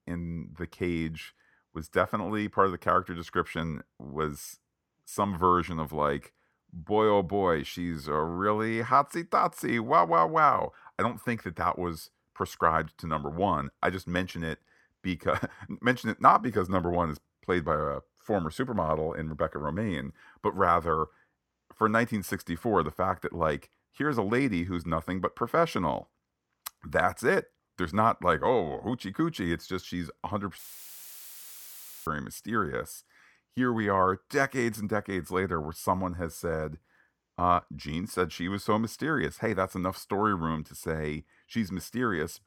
in the cage was definitely part of the character description was some version of like, Boy, oh boy, she's a really hotzy totsy Wow, wow, wow! I don't think that that was prescribed to number one. I just mention it because mention it not because number one is played by a former supermodel in Rebecca Romain, but rather for 1964, the fact that like here's a lady who's nothing but professional. That's it. There's not like oh hoochie coochie. It's just she's 100% very mysterious here we are decades and decades later where someone has said uh Jean said she was so mysterious hey that's enough story room to say she's mysterious